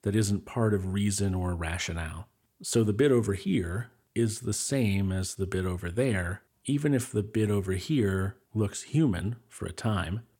that isn't part of reason or rationale. So the bit over here is the same as the bit over there, even if the bit over here looks human for a time,